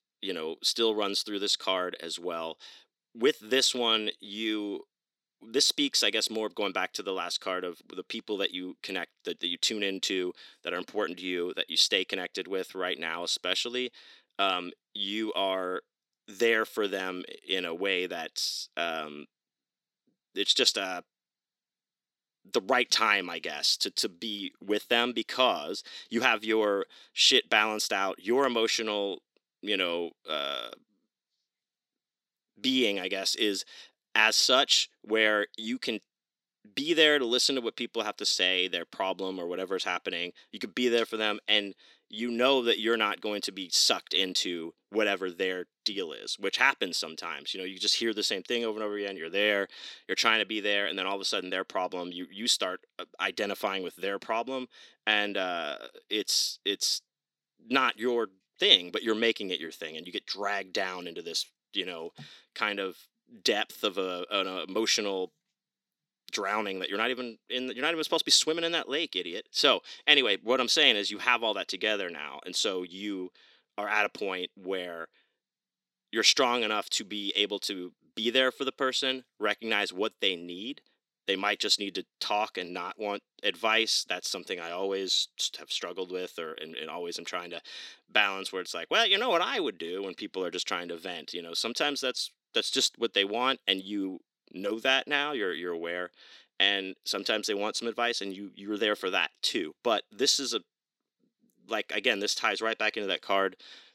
you know still runs through this card as well with this one you this speaks i guess more of going back to the last card of the people that you connect that, that you tune into that are important to you that you stay connected with right now especially um, you are there for them in a way that um, it's just a the right time i guess to to be with them because you have your shit balanced out your emotional you know uh, being i guess is as such, where you can be there to listen to what people have to say, their problem or whatever is happening, you could be there for them, and you know that you're not going to be sucked into whatever their deal is, which happens sometimes. You know, you just hear the same thing over and over again. You're there, you're trying to be there, and then all of a sudden, their problem, you you start identifying with their problem, and uh, it's it's not your thing, but you're making it your thing, and you get dragged down into this, you know, kind of depth of a an emotional drowning that you're not even in the, you're not even supposed to be swimming in that lake idiot so anyway what i'm saying is you have all that together now and so you are at a point where you're strong enough to be able to be there for the person recognize what they need they might just need to talk and not want advice that's something i always have struggled with or and, and always i'm trying to balance where it's like well you know what i would do when people are just trying to vent you know sometimes that's that's just what they want, and you know that now. You're you're aware, and sometimes they want some advice, and you you're there for that too. But this is a like again. This ties right back into that card